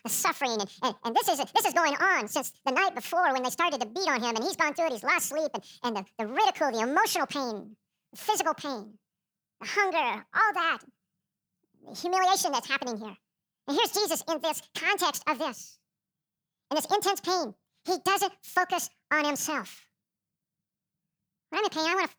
the suffering, and, and, and this, is, this is going on since the night before when they started to beat on him, and he's gone through it, he's lost sleep, and, and the, the ridicule, the emotional pain, the physical pain, the hunger, all that, the humiliation that's happening here. And here's Jesus in this context of this in this intense pain he doesn't focus on himself when i'm in pain i want